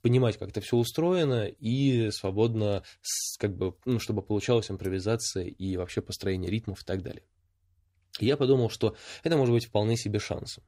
понимать, как это все устроено, и свободно, как бы, ну, чтобы получалась импровизация и вообще построение ритмов и так далее. Я подумал, что это может быть вполне себе шансом.